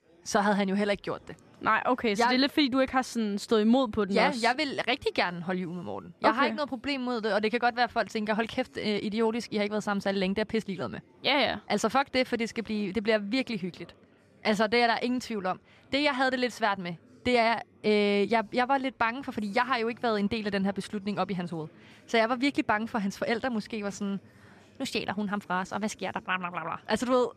Så havde han jo heller ikke gjort det. Nej, okay. Så jeg... det er lidt fordi, du ikke har stået imod på den Ja, også. jeg vil rigtig gerne holde i med Morten. Jeg okay. har ikke noget problem med det, og det kan godt være, at folk tænker, hold kæft idiotisk, I har ikke været sammen så længe. Det er jeg med. Ja, ja. Altså fuck det, for det, skal blive... det bliver virkelig hyggeligt. Altså, det er der ingen tvivl om. Det, jeg havde det lidt svært med, det er, øh, jeg, jeg, var lidt bange for, fordi jeg har jo ikke været en del af den her beslutning op i hans hoved. Så jeg var virkelig bange for, at hans forældre måske var sådan nu stjæler hun ham fra os, og hvad sker der? Blabla. Altså, du ved,